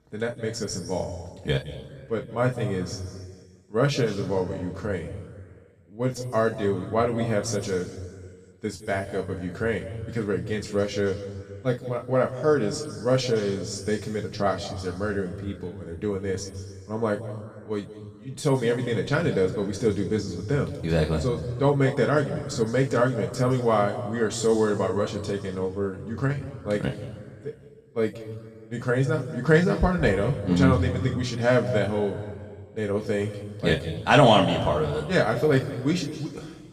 then that makes us involved. Yeah. But my thing is Russia is involved with Ukraine. What's our deal? Why do we have such a, this backup of Ukraine? Because we're against Russia. Like what, what I've heard is Russia is, they commit atrocities. They're murdering people and they're doing this. And I'm like, well, you told me everything that China does, but we still do business with them. Exactly. So don't make that argument. So make the argument. Tell me why we are so worried about Russia taking over Ukraine. Like, right. Like Ukraine's not Ukraine's not part of NATO, which mm-hmm. I don't even think we should have that whole NATO thing. Like yeah. I don't want to be a part of it. Yeah, I feel like we should. We,